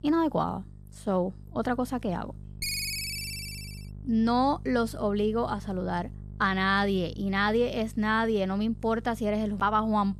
inadecuada. So, otra cosa que hago. No los obligo a saludar a nadie. Y nadie es nadie. No me importa si eres el Papa Juan